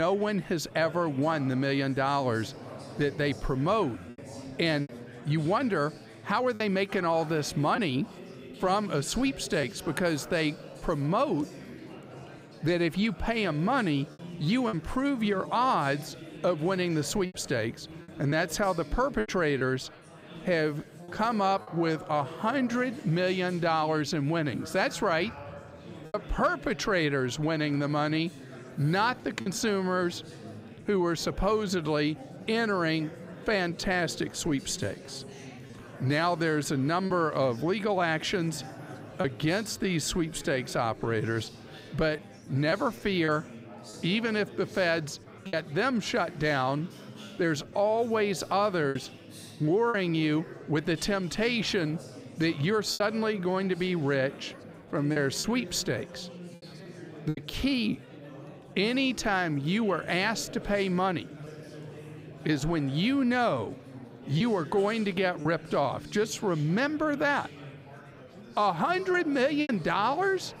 one has ever won the million dollars that they promote, and you wonder how are they making all this money from a sweepstakes because they promote that if you pay them money you improve your odds of winning the sweepstakes and that's how the perpetrators have come up with a hundred million dollars in winnings that's right the perpetrators winning the money not the consumers who were supposedly entering fantastic sweepstakes now there's a number of legal actions against these sweepstakes operators but never fear even if the feds get them shut down there's always others luring you with the temptation that you're suddenly going to be rich from their sweepstakes the key anytime you are asked to pay money is when you know you are going to get ripped off just remember that a hundred million dollars